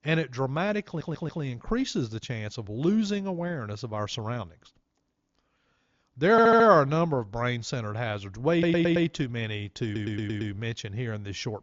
and it dramatically increases the chance of losing awareness of our surroundings there are a number of brain centered hazards way too many to mention here in this